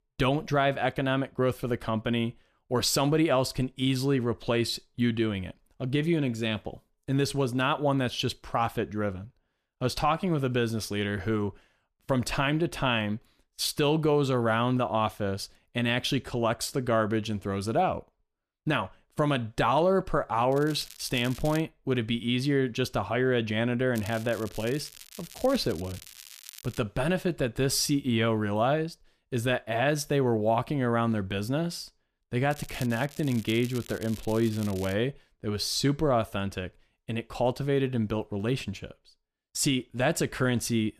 don't drive economic growth for the company, or somebody else can easily replace you doing it. I'll give you an example. And this was not one that's just profit driven. I was talking with a business leader who, from time to time, still goes around the office and actually collects the garbage and throws it out. Now, from a dollar per hour's standpoint would it be easier just to hire a janitor and have that replaced of course it would but the benefit that this ceo realized is that as they were walking around their business they got to connect and engage with their employees in a way that was super authentic and it cultivated and built relationships see that's a currency